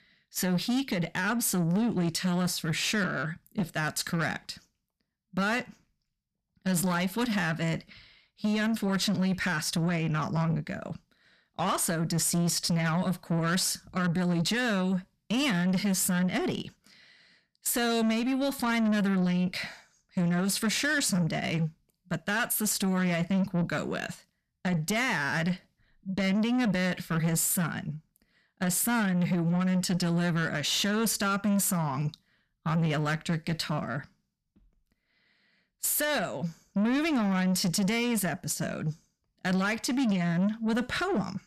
So he could absolutely tell us for sure if that's correct. But as life would have it, he unfortunately passed away not long ago. Also deceased now, of course, are Billy Joe and his son Eddie. So maybe we'll find another link. Who knows for sure someday. But that's the story I think we'll go with a dad bending a bit for his son, a son who wanted to deliver a show stopping song on the electric guitar. So, moving on to today's episode, I'd like to begin with a poem